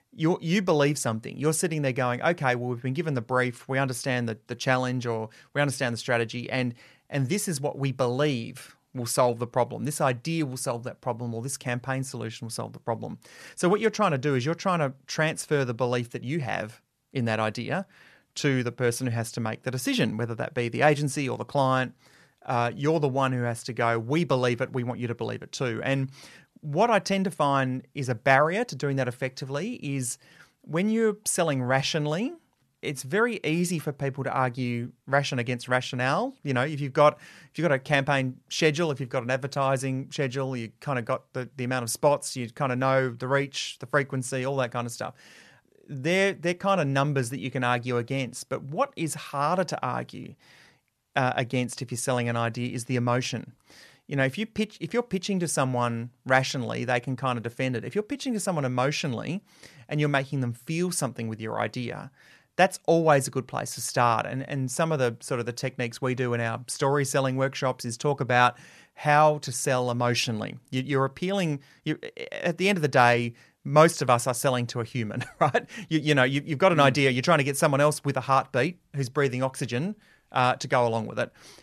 You're, you believe something, you're sitting there going, okay, well, we've been given the brief, we understand the, the challenge, or we understand the strategy, and, and this is what we believe. Will solve the problem. This idea will solve that problem, or this campaign solution will solve the problem. So, what you're trying to do is you're trying to transfer the belief that you have in that idea to the person who has to make the decision, whether that be the agency or the client. Uh, you're the one who has to go, we believe it, we want you to believe it too. And what I tend to find is a barrier to doing that effectively is when you're selling rationally. It's very easy for people to argue ration against rationale. You know, if you've got if you've got a campaign schedule, if you've got an advertising schedule, you kind of got the, the amount of spots, you kind of know the reach, the frequency, all that kind of stuff. They're, they're kind of numbers that you can argue against. But what is harder to argue uh, against if you're selling an idea is the emotion. You know, if you pitch if you're pitching to someone rationally, they can kind of defend it. If you're pitching to someone emotionally, and you're making them feel something with your idea. That's always a good place to start, and and some of the sort of the techniques we do in our story selling workshops is talk about how to sell emotionally. You, you're appealing. You're, at the end of the day, most of us are selling to a human, right? You, you know, you, you've got an idea, you're trying to get someone else with a heartbeat, who's breathing oxygen, uh, to go along with it.